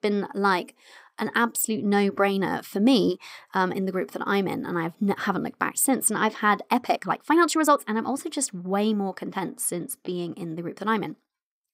been like an absolute no-brainer for me um, in the group that I'm in. And I've n- haven't looked back since. And I've had epic like financial results. And I'm also just way more content since being in the group that I'm in.